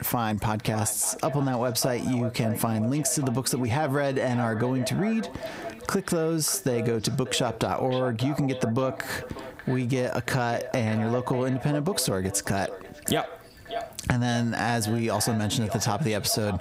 find podcasts. up on that website you can find links to the books that we have read and are going to read. click those. they go to bookshop.org. you can get the book. we get a cut and your local independent bookstore gets cut. yep. And then, as we also mentioned at the top of the episode,